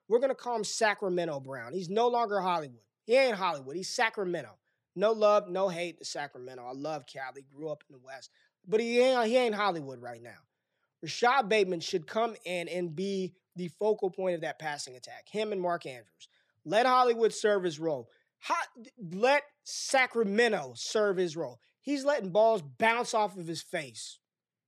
We're gonna call him Sacramento Brown. He's no longer Hollywood. He ain't Hollywood, he's Sacramento. No love, no hate to Sacramento. I love Cali. Grew up in the West. But he ain't he ain't Hollywood right now. Rashad Bateman should come in and be the focal point of that passing attack, him and Mark Andrews. Let Hollywood serve his role. Ha- Let Sacramento serve his role. He's letting balls bounce off of his face.